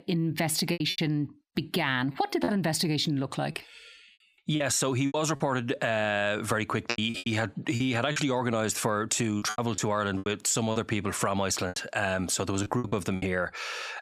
investigation began. What did that investigation look like? Yes, yeah, so he was reported uh, very quickly. He had he had actually organised for to travel to Ireland with some other people from Iceland. Um, so there was a group of them here.